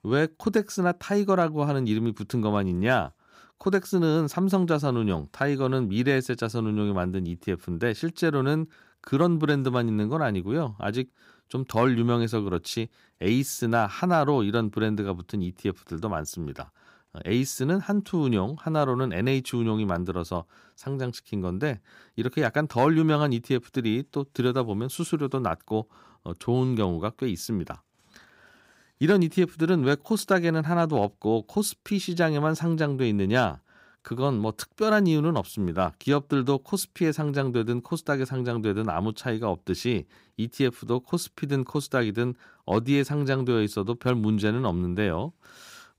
왜 코덱스나 타이거라고 하는 이름이 붙은 것만 있냐? 코덱스는 삼성 자산 운용 타이거는 미래 에셋 자산 운용이 만든 ETF인데 실제로는 그런 브랜드만 있는 건 아니고요. 아직 좀덜 유명해서 그렇지 에이스나 하나로 이런 브랜드가 붙은 ETF들도 많습니다. 에이스는 한투 운용 하나로는 NH 운용이 만들어서 상장시킨 건데 이렇게 약간 덜 유명한 ETF들이 또 들여다보면 수수료도 낮고 좋은 경우가 꽤 있습니다. 이런 ETF들은 왜 코스닥에는 하나도 없고 코스피 시장에만 상장돼 있느냐 그건 뭐 특별한 이유는 없습니다. 기업들도 코스피에 상장되든 코스닥에 상장되든 아무 차이가 없듯이 ETF도 코스피든 코스닥이든 어디에 상장되어 있어도 별 문제는 없는데요.